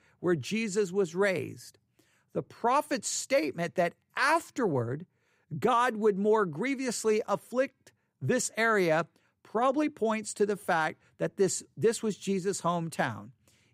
where Jesus was raised. The prophet's statement that afterward God would more grievously afflict this area probably points to the fact that this, this was Jesus' hometown.